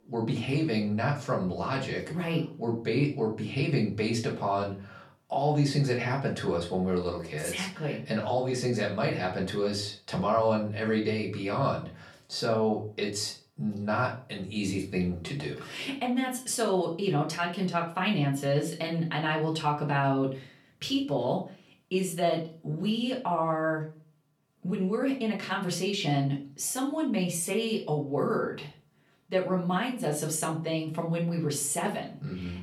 we're behaving not from logic. Right. We're be, we're behaving based upon all these things that happened to us when we were little kids. Exactly. And all these things that might happen to us tomorrow and every day beyond. So it's not an easy thing to do. And that's so, you know, Todd can talk finances and and I will talk about People is that we are, when we're in a conversation, someone may say a word. That reminds us of something from when we were seven. Mm-hmm.